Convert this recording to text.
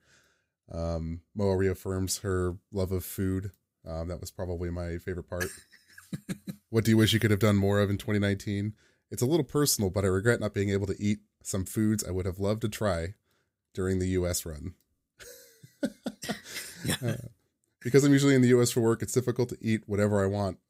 Um, Moa reaffirms her love of food. Um, that was probably my favorite part. what do you wish you could have done more of in 2019? It's a little personal, but I regret not being able to eat some foods I would have loved to try during the US run. yeah. uh, because I'm usually in the US for work, it's difficult to eat whatever I want,